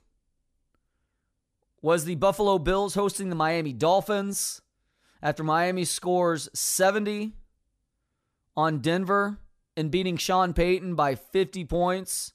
was the Buffalo Bills hosting the Miami Dolphins after Miami scores 70 on Denver and beating Sean Payton by 50 points,